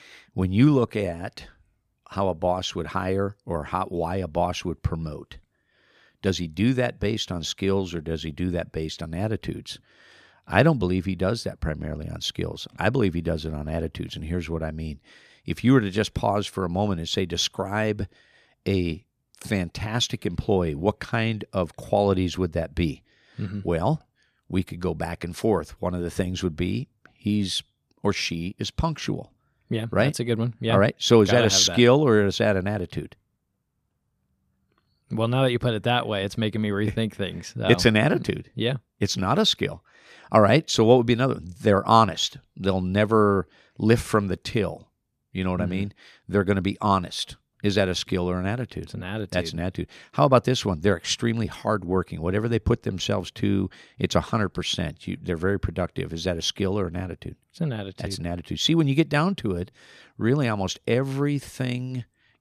When you look at how a boss would hire or how why a boss would promote, does he do that based on skills or does he do that based on attitudes? I don't believe he does that primarily on skills. I believe he does it on attitudes, and here's what I mean. If you were to just pause for a moment and say, "Describe a fantastic employee. What kind of qualities would that be?" Mm-hmm. Well, we could go back and forth. One of the things would be he's or she is punctual. Yeah, right. That's a good one. Yeah. All right. So is Got that a skill that. or is that an attitude? Well, now that you put it that way, it's making me rethink things. it's an attitude. Yeah. It's not a skill. All right. So what would be another? One? They're honest. They'll never lift from the till. You know what mm-hmm. I mean? They're going to be honest. Is that a skill or an attitude? It's an attitude. That's an attitude. How about this one? They're extremely hardworking. Whatever they put themselves to, it's 100%. You, they're very productive. Is that a skill or an attitude? It's an attitude. That's an attitude. See, when you get down to it, really, almost everything